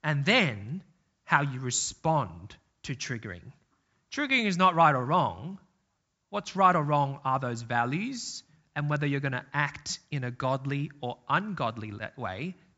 And then how you respond to triggering. Triggering is not right or wrong. What's right or wrong are those values. And whether you're going to act in a godly or ungodly way